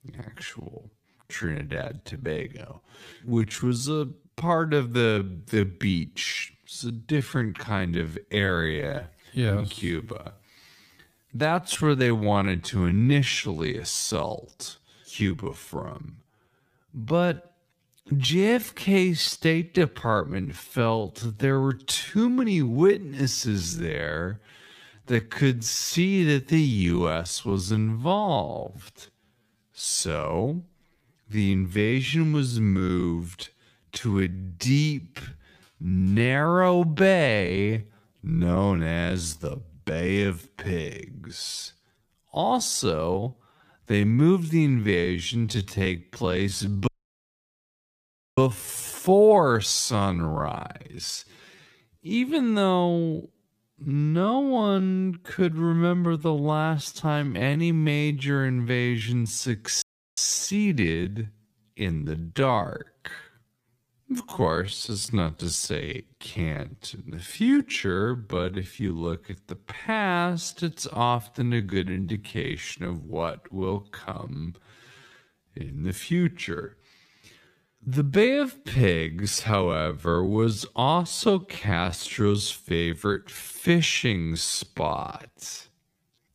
actual Trinidad Tobago, which was a part of the, the beach. It's a different kind of area yes. in Cuba. That's where they wanted to initially assault Cuba from. But JFK's State Department felt that there were too many witnesses there that could see that the US was involved. So the invasion was moved to a deep, narrow bay known as the Bay of Pigs. Also, they moved the invasion to take place before sunrise, even though no one could remember the last time any major invasion succeeded in the dark. Of course, that's not to say it can't in the future, but if you look at the past, it's often a good indication of what will come in the future. The Bay of Pigs, however, was also Castro's favorite fishing spot,